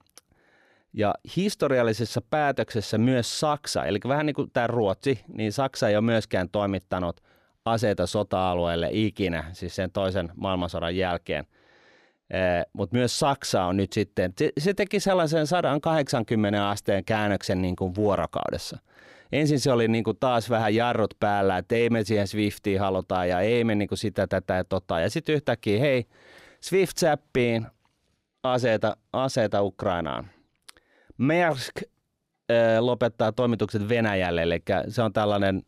Ja historiallisessa päätöksessä myös Saksa, eli vähän niin kuin tämä Ruotsi, niin Saksa ei ole myöskään toimittanut aseita sota-alueelle ikinä, siis sen toisen maailmansodan jälkeen. Ee, mutta myös Saksa on nyt sitten, se, se teki sellaisen 180 asteen käännöksen niin kuin vuorokaudessa. Ensin se oli niin kuin taas vähän jarrut päällä, että ei me siihen Swiftiin haluta ja ei me niin kuin sitä tätä ja tota. Ja sitten yhtäkkiä, hei, Swift-Säppiin aseita Ukrainaan. Mersk lopettaa toimitukset Venäjälle, eli se on tällainen.